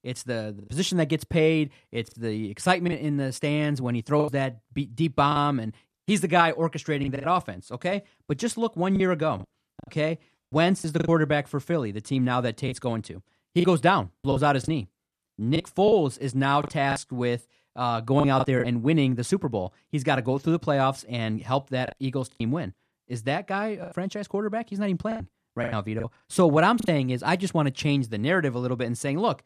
it's the, the position that gets paid. It's the excitement in the stands when he throws that deep bomb. And he's the guy orchestrating that offense, okay? But just look one year ago, okay? Wentz is the quarterback for Philly, the team now that Tate's going to. He goes down, blows out his knee. Nick Foles is now tasked with uh, going out there and winning the Super Bowl. He's got to go through the playoffs and help that Eagles team win. Is that guy a franchise quarterback? He's not even playing right now, Vito. So what I'm saying is, I just want to change the narrative a little bit and saying, look,